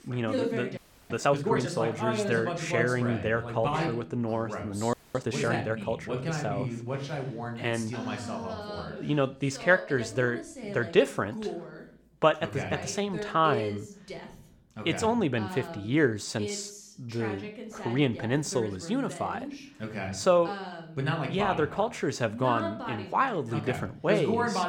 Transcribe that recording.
you know, the, the the South Korean soldiers they're sharing their culture with the North, and the North is sharing their culture with the South, and you know these characters they're they're different, but at the at the same time, it's only been fifty years since the Korean Peninsula was unified, mm-hmm. so yeah, their cultures have gone in wildly different ways